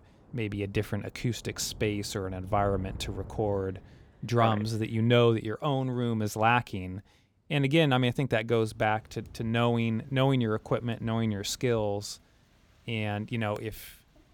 maybe a different acoustic space or an environment to record drums right. that you know that your own room is lacking. And again, I mean, I think that goes back to, to knowing, knowing your equipment, knowing your skills. And, you know, if,